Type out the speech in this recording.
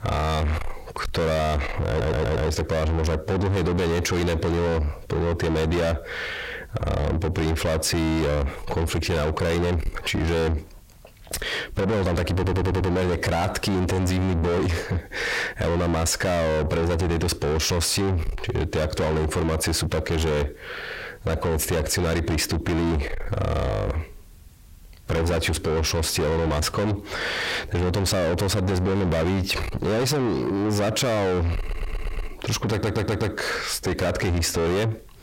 a ktorá, ja by som tak povedal, že možno aj po dlhej dobe niečo iné plnilo, plnilo tie médiá a popri inflácii a konflikte na Ukrajine. Čiže prebehol tam taký pomerne krátky, intenzívny boj Elona Muska o prevzatie tejto spoločnosti. Čiže tie aktuálne informácie sú také, že nakoniec tí akcionári pristúpili prevzatiu spoločnosti Elonom Muskom. Takže o tom, sa, o tom sa dnes budeme baviť. Ja som začal trošku tak z tej krátkej histórie,